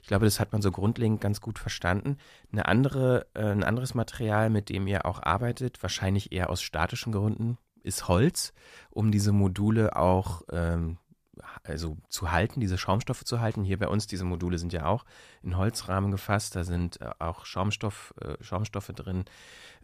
Ich glaube, das hat man so grundlegend ganz gut verstanden. Eine andere, äh, ein anderes Material, mit dem ihr auch arbeitet, wahrscheinlich eher aus statischen Gründen, ist Holz, um diese Module auch, ähm, also zu halten, diese Schaumstoffe zu halten. Hier bei uns, diese Module sind ja auch in Holzrahmen gefasst. Da sind auch Schaumstoff, äh, Schaumstoffe drin. Äh,